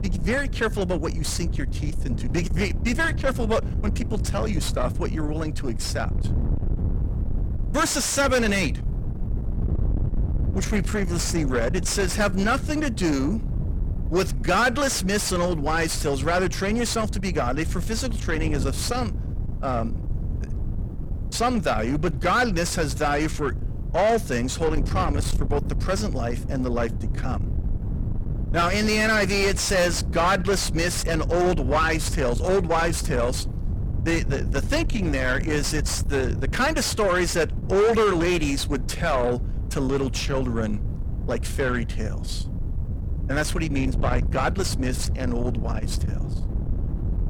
be very careful about what you sink your teeth into be, be, be very careful about when people tell you stuff what you're willing to accept verses 7 and 8 which we previously read it says have nothing to do with godless myths and old wives' tales, rather train yourself to be godly, for physical training is of some, um, some value, but godliness has value for all things, holding promise for both the present life and the life to come. Now, in the NIV, it says godless myths and old wives' tales. Old wives' tales, the, the, the thinking there is it's the, the kind of stories that older ladies would tell to little children, like fairy tales and that's what he means by godless myths and old wives' tales.